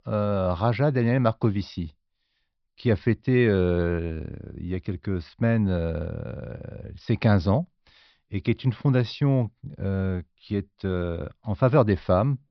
euh, Raja Daniel Markovici qui a fêté euh, il y a quelques semaines euh, ses 15 ans et qui est une fondation euh, qui est euh, en faveur des femmes,